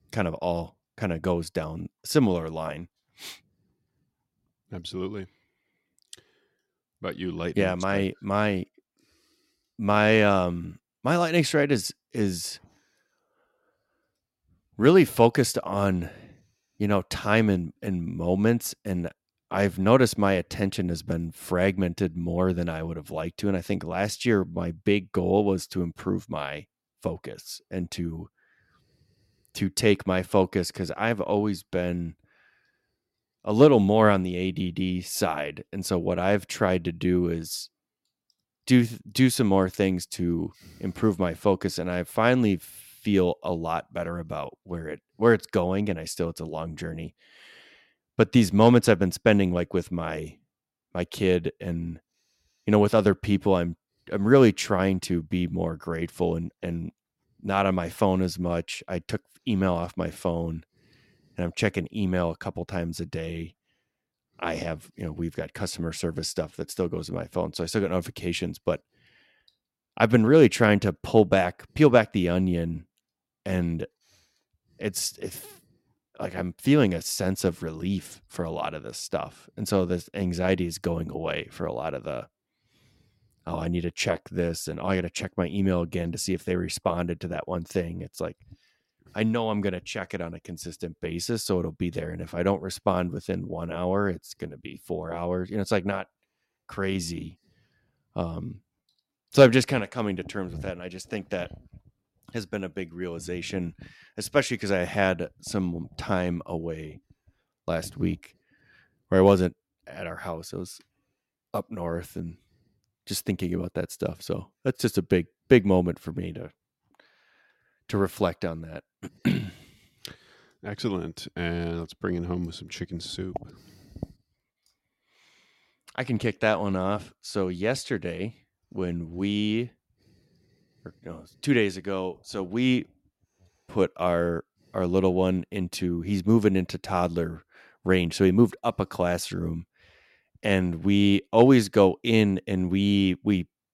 kind of all kind of goes down a similar line absolutely but you light yeah X-ray? my my my um my lightning strike is is really focused on you know time and and moments and I've noticed my attention has been fragmented more than I would have liked to and I think last year my big goal was to improve my focus and to to take my focus cuz I've always been a little more on the ADD side and so what I've tried to do is do do some more things to improve my focus and I finally feel a lot better about where it where it's going and I still it's a long journey but these moments I've been spending, like with my my kid and you know with other people, I'm I'm really trying to be more grateful and and not on my phone as much. I took email off my phone, and I'm checking email a couple times a day. I have you know we've got customer service stuff that still goes in my phone, so I still get notifications. But I've been really trying to pull back, peel back the onion, and it's. it's like I'm feeling a sense of relief for a lot of this stuff, and so this anxiety is going away for a lot of the oh, I need to check this and oh, I gotta check my email again to see if they responded to that one thing. It's like I know I'm gonna check it on a consistent basis, so it'll be there, and if I don't respond within one hour, it's gonna be four hours. you know it's like not crazy. um so I'm just kind of coming to terms with that, and I just think that has been a big realization, especially because I had some time away last week where I wasn't at our house. I was up north and just thinking about that stuff so that's just a big big moment for me to to reflect on that excellent and let's bring it home with some chicken soup. I can kick that one off so yesterday when we or, no, two days ago. So we put our our little one into he's moving into toddler range. So he moved up a classroom and we always go in and we we